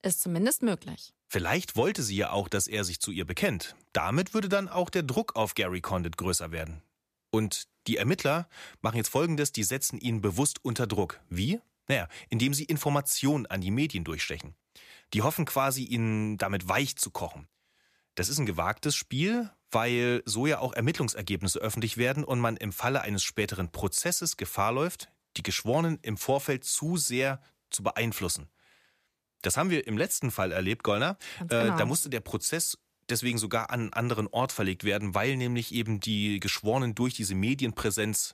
Ist zumindest möglich. Vielleicht wollte sie ja auch, dass er sich zu ihr bekennt. Damit würde dann auch der Druck auf Gary Condit größer werden. Und die Ermittler machen jetzt Folgendes, die setzen ihn bewusst unter Druck. Wie? Naja, indem sie Informationen an die Medien durchstechen. Die hoffen quasi, ihn damit weich zu kochen. Das ist ein gewagtes Spiel, weil so ja auch Ermittlungsergebnisse öffentlich werden und man im Falle eines späteren Prozesses Gefahr läuft, die Geschworenen im Vorfeld zu sehr zu beeinflussen. Das haben wir im letzten Fall erlebt, Gollner. Genau. Äh, da musste der Prozess deswegen sogar an einen anderen Ort verlegt werden, weil nämlich eben die Geschworenen durch diese Medienpräsenz